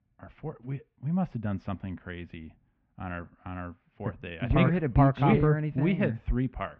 our four we, we must have done something crazy on our on our fourth day. Did I you park, hit a park we, hopper we hit, or anything? We had three